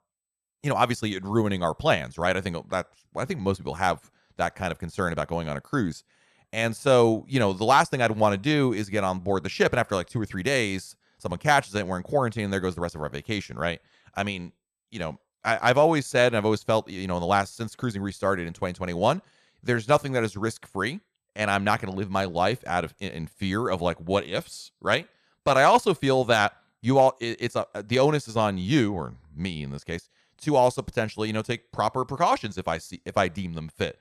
you know obviously it ruining our plans right i think that's i think most people have that kind of concern about going on a cruise and so you know the last thing i'd want to do is get on board the ship and after like two or three days someone catches it and we're in quarantine and there goes the rest of our vacation right i mean you know I, i've always said and i've always felt you know in the last since cruising restarted in 2021 there's nothing that is risk free and i'm not going to live my life out of in, in fear of like what ifs right but i also feel that you all it, it's a the onus is on you or me in this case to also potentially you know take proper precautions if i see if i deem them fit